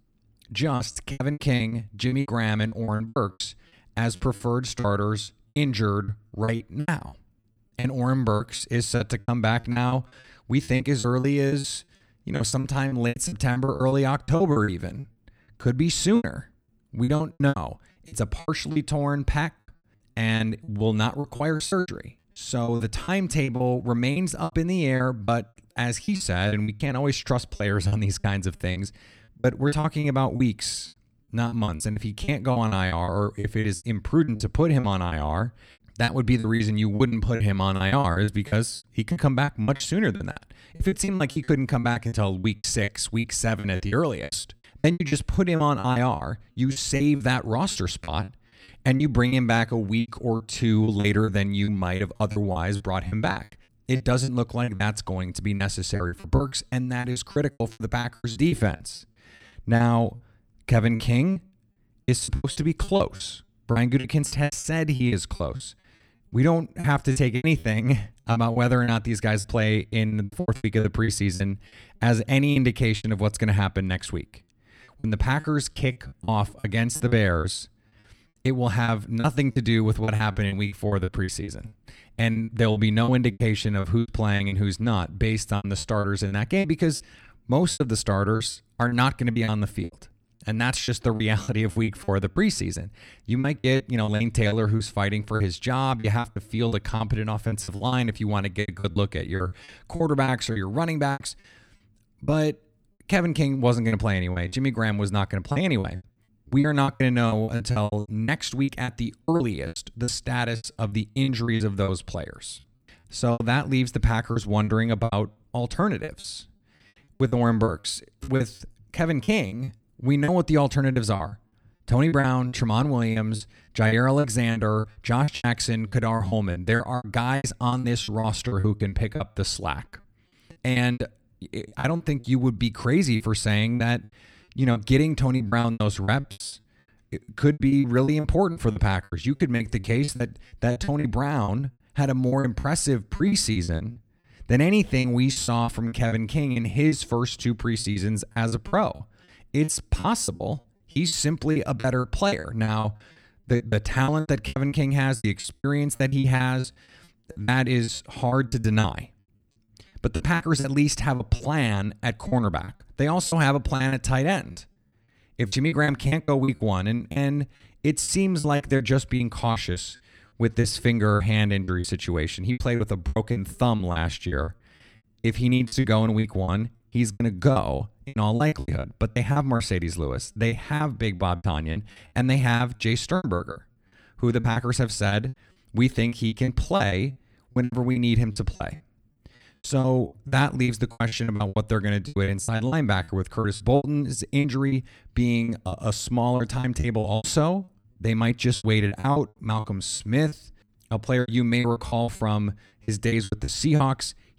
just Kevin King, Jimmy Graham, and Oren Burks as preferred starters injured right now. And Oren Burks is set to come back now. We think as early as, you know, sometime late September, early October even. could be sooner. We don't know. It's a partially torn pec and will not require surgery. So the timetable remains up in the air, but as he said, and we can't always trust players on these kinds of things, but we're talking about weeks, not months. And if he can't go on IR or if it is imprudent to put him on IR, that would be the reason you wouldn't put him on IR, is because he could come back much sooner than that. If it seemed like he couldn't come back until week six, week seven at the earliest, then you just put him on IR, you save that roster spot, and you bring him back a week or two later than you might have otherwise brought him back. It doesn't look like that's going to be necessary for Burks, and that is critical for the Packers' defense. Now, Kevin King is supposed to be close. Brian Gudekinst has said he is close. We don't have to take anything about whether or not these guys play in the fourth week of the preseason as any indication of what's going to happen next week. When the Packers kick off against the Bears, it will have nothing to do with what happened in week four of the preseason. And there will be no indication of who's playing and who's not based on the starters in that game because most of the starters are not going to be on the field. And that's just the reality of week four of the preseason. You might get, you know, Lane Taylor who's fighting for his job. You have to field a competent offensive line if you want to get a good look at your quarterbacks or your running backs. But. Kevin King wasn't going to play anyway. Jimmy Graham was not going to play anyway. We are not going to know until next week at the earliest the status of the injuries of those players. So that leaves the Packers wondering about alternatives with Oren Burks. With Kevin King, we know what the alternatives are Tony Brown, Tremont Williams, Jair Alexander, Josh Jackson, Kadar Holman. There are guys on this roster who can pick up the slack. And I don't think you would be crazy for saying that you know getting Tony Brown those reps could be really important for the Packers. You could make the case that that Tony Brown had a more impressive preseason than anything we saw from Kevin King in his first two preseasons as a pro. It's possible he's simply a better player. Now the, the talent that Kevin King has, the experience that he has, that is hard to deny. But the Packers at least have a plan at cornerback. They also have a plan at tight end. If Jimmy Graham can't go week one, and, and it seems like they're just being cautious with this finger hand injury situation. He played with a broken thumb last year. If he needs to go in week one, he's going to go in all likelihood. But they have Mercedes Lewis, they have big Bob Tanyan, and they have Jay Sternberger, who the Packers have said, we think he can play whenever we need him to play. So that leaves the question about what they're going to do at inside linebacker with Curtis Bolton's injury being a, a smaller timetable. Also, they might just wait it out. Malcolm Smith, a player you may recall from his days with the Seahawks,